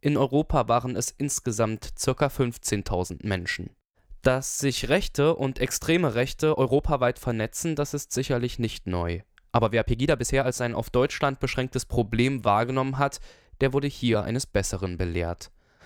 In Europa waren es insgesamt ca. 15.000 Menschen. Dass sich Rechte und extreme Rechte europaweit vernetzen, das ist sicherlich nicht neu. Aber wer Pegida bisher als ein auf Deutschland beschränktes Problem wahrgenommen hat, der wurde hier eines Besseren belehrt.